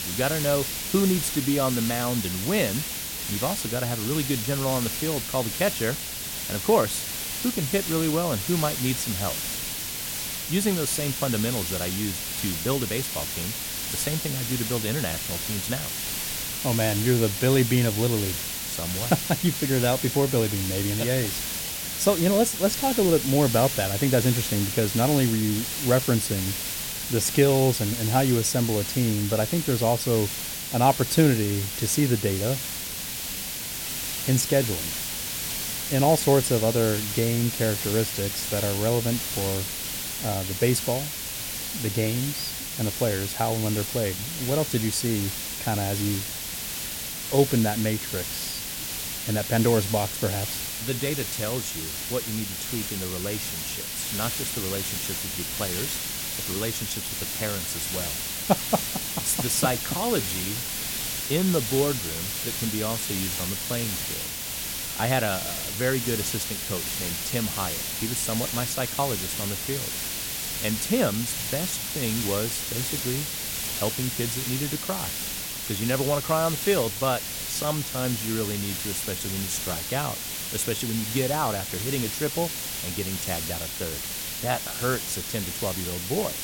You've got to know who needs to be on the mound and win. And you've also got to have a really good general on the field called a catcher. And of course, who can hit really well and who might need some help. Using those same fundamentals that I used to build a baseball team, it's the same thing I do to build international teams now. Oh man, you're the Billy Bean of Little League. Somewhat. you figured it out before Billy Bean, maybe in the A's. so, you know, let's let's talk a little bit more about that. I think that's interesting because not only were you referencing the skills and, and how you assemble a team, but I think there's also an opportunity to see the data in scheduling and all sorts of other game characteristics that are relevant for uh, the baseball, the games, and the players, how and when they're played. What else did you see kind of as you? Open that matrix in that Pandora's box, perhaps? The data tells you what you need to tweak in the relationships, not just the relationships with your players, but the relationships with the parents as well. it's the psychology in the boardroom that can be also used on the playing field. I had a very good assistant coach named Tim Hyatt. He was somewhat my psychologist on the field. And Tim's best thing was basically helping kids that needed to cry. Because you never want to cry on the field, but sometimes you really need to, especially when you strike out, especially when you get out after hitting a triple and getting tagged out at third. That hurts a 10 to 12 year old boy.